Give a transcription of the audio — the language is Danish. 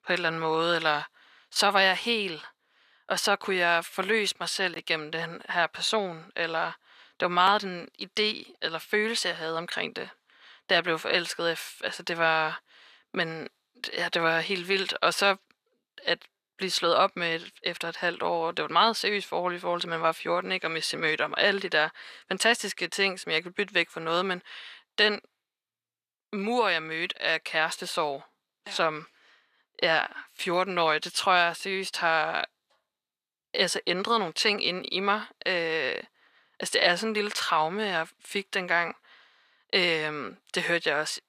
på en eller anden måde, eller så var jeg helt, og så kunne jeg forløse mig selv igennem den her person, eller det var meget den idé eller følelse, jeg havde omkring det, da jeg blev forelsket. Altså, det var, men ja, det var helt vildt, og så at blive slået op med et, efter et halvt år. Det var et meget seriøst forhold i forhold til, at man var 14, ikke om jeg så møde og alle de der fantastiske ting, som jeg kunne bytte væk for noget. Men den mur, jeg mødte af kærestesår, ja. som er 14-årig, det tror jeg seriøst har altså, ændret nogle ting ind i mig. Øh, altså det er sådan en lille traume, jeg fik dengang. Øh, det hørte jeg også.